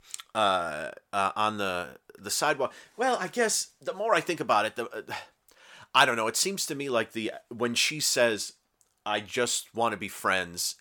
uh, on the the sidewalk. Well, I guess the more I think about it, the uh, I don't know. It seems to me like the when she says. I just want to be friends.